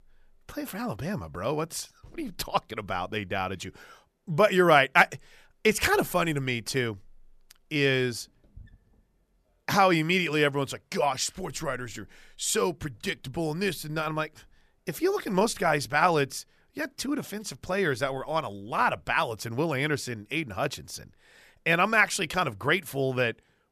play for alabama bro what's what are you talking about they doubted you but you're right I, it's kind of funny to me too is how immediately everyone's like gosh sports writers are so predictable in this and that. i'm like if you look at most guys ballots you had two defensive players that were on a lot of ballots and will anderson and aiden hutchinson and i'm actually kind of grateful that